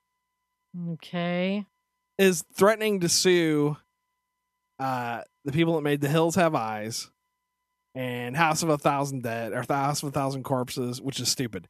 Okay. Is threatening to sue uh the people that made the hills have eyes and House of a Thousand Dead or House of a Thousand Corpses, which is stupid.